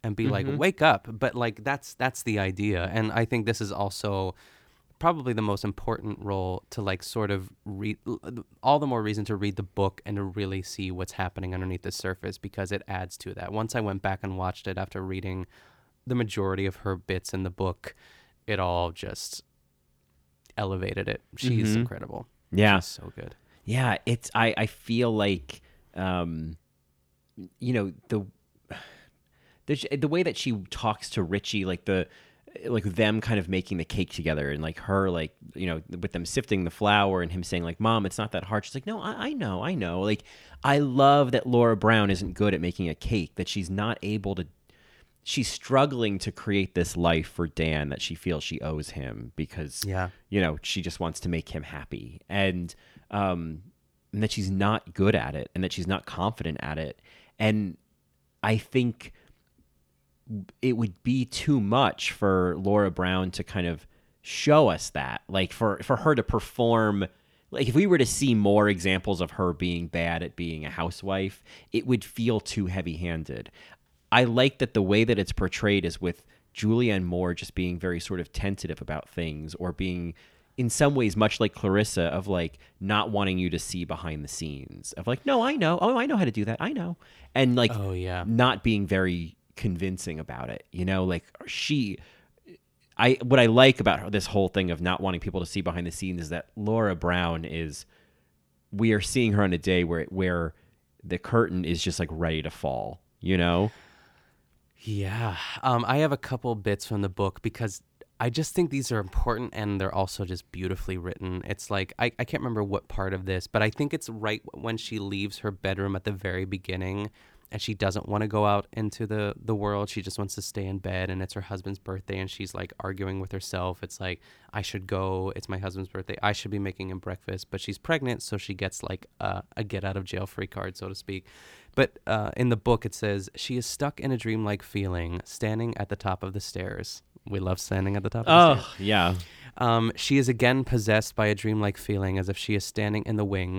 and be mm-hmm. like, Wake up! but like that's that's the idea, and I think this is also. Probably the most important role to like sort of read all the more reason to read the book and to really see what's happening underneath the surface because it adds to that once I went back and watched it after reading the majority of her bits in the book, it all just elevated it she's mm-hmm. incredible yeah she's so good yeah it's i I feel like um you know the the the way that she talks to Richie like the like them kind of making the cake together and like her like you know with them sifting the flour and him saying like mom it's not that hard she's like no I, I know i know like i love that laura brown isn't good at making a cake that she's not able to she's struggling to create this life for dan that she feels she owes him because yeah you know she just wants to make him happy and um and that she's not good at it and that she's not confident at it and i think it would be too much for Laura Brown to kind of show us that, like for for her to perform. Like if we were to see more examples of her being bad at being a housewife, it would feel too heavy handed. I like that the way that it's portrayed is with Julianne Moore just being very sort of tentative about things, or being in some ways much like Clarissa of like not wanting you to see behind the scenes of like, no, I know, oh, I know how to do that, I know, and like, oh yeah, not being very convincing about it you know like she i what i like about her, this whole thing of not wanting people to see behind the scenes is that laura brown is we are seeing her on a day where where the curtain is just like ready to fall you know yeah um i have a couple bits from the book because i just think these are important and they're also just beautifully written it's like i, I can't remember what part of this but i think it's right when she leaves her bedroom at the very beginning and she doesn't want to go out into the the world she just wants to stay in bed and it's her husband's birthday and she's like arguing with herself it's like i should go it's my husband's birthday i should be making him breakfast but she's pregnant so she gets like uh, a get out of jail free card so to speak but uh, in the book it says she is stuck in a dreamlike feeling standing at the top of the stairs we love standing at the top oh, of the stairs yeah um, she is again possessed by a dreamlike feeling as if she is standing in the